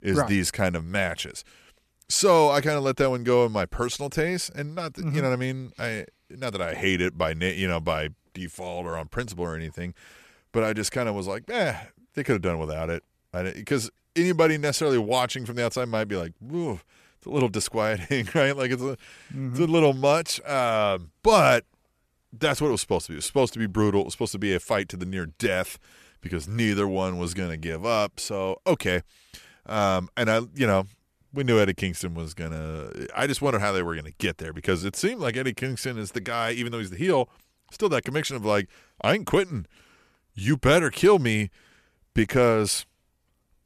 is right. these kind of matches. So I kind of let that one go in my personal taste, and not that, mm-hmm. you know what I mean. I not that I hate it by you know by default or on principle or anything, but I just kind of was like, eh, they could have done without it. Because anybody necessarily watching from the outside might be like, Ooh, it's a little disquieting, right? Like it's a, mm-hmm. it's a little much. Uh, but. That's what it was supposed to be. It was supposed to be brutal. It was supposed to be a fight to the near death because neither one was going to give up. So, okay. Um, and I, you know, we knew Eddie Kingston was going to, I just wonder how they were going to get there because it seemed like Eddie Kingston is the guy, even though he's the heel, still that conviction of like, I ain't quitting. You better kill me because